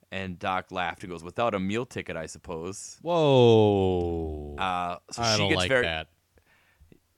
And Doc laughed. and goes, "Without a meal ticket, I suppose." Whoa. Uh, so I she don't gets like very. That.